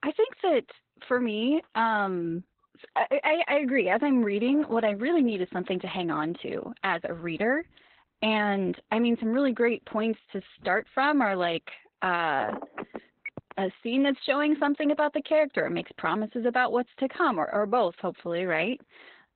I think that, for me, um, I, I, I agree. As I'm reading, what I really need is something to hang on to as a reader. And, I mean, some really great points to start from are, like, uh, a scene that's showing something about the character. It makes promises about what's to come. Or, or both, hopefully, right?